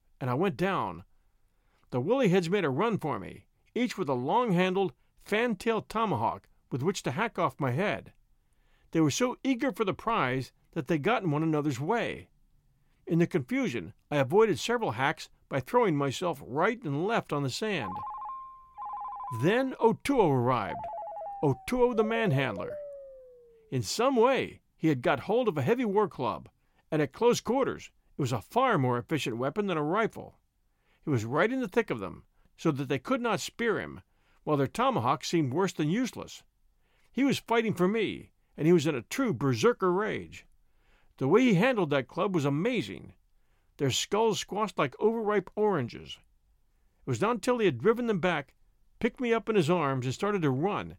and I went down. The woolly heads made a run for me, each with a long handled fan tailed tomahawk with which to hack off my head. They were so eager for the prize that they got in one another's way. In the confusion, I avoided several hacks by throwing myself right and left on the sand. Then Otuo arrived. Otuo the manhandler. In some way he had got hold of a heavy war club, and at close quarters it was a far more efficient weapon than a rifle. He was right in the thick of them, so that they could not spear him, while their tomahawks seemed worse than useless. He was fighting for me, and he was in a true berserker rage. The way he handled that club was amazing. Their skulls squashed like overripe oranges. It was not until he had driven them back, picked me up in his arms, and started to run